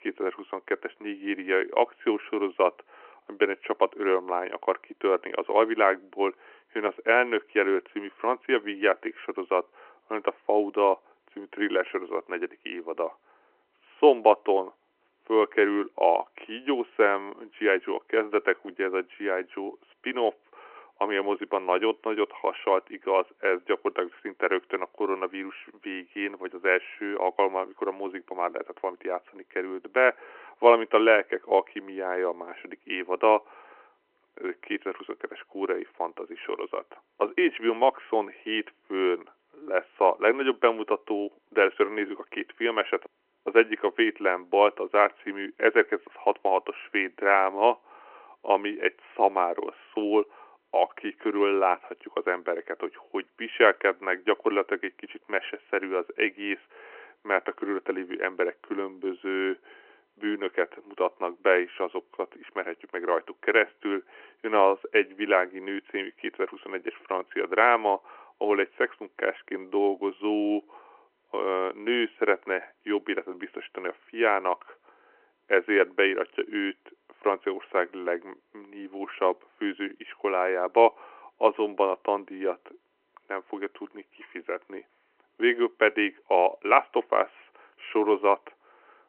2022-es nigériai akciósorozat, amiben egy csapat örömlány akar kitörni az alvilágból, jön az Elnök jelölt című francia vígjáték sorozat, valamint a Fauda című thriller sorozat negyedik évada. Szombaton fölkerül a Kígyószem, G.I. Joe a kezdetek, ugye ez a G.I. Joe spin-off, ami a moziban nagyot nagyot hasalt, igaz, ez gyakorlatilag szinte rögtön a koronavírus végén, vagy az első alkalommal, amikor a mozikban már lehetett valamit játszani került be, valamint a lelkek alkimiája a második évada, ez egy 2022-es kórei fantazi sorozat. Az HBO Maxon hétfőn lesz a legnagyobb bemutató, de először nézzük a két filmeset. Az egyik a Vétlen Balt, az árcímű 1966-os svéd dráma, ami egy szamáról szól, aki körül láthatjuk az embereket, hogy hogy viselkednek, gyakorlatilag egy kicsit szerű az egész, mert a körülötte lévő emberek különböző bűnöket mutatnak be, és azokat ismerhetjük meg rajtuk keresztül. Jön az Egy világi nő című 2021-es francia dráma, ahol egy szexmunkásként dolgozó nő szeretne jobb életet biztosítani a fiának, ezért beiratja őt Franciaország legnívósabb főzőiskolájába, azonban a tandíjat nem fogja tudni kifizetni. Végül pedig a Last of Us sorozat,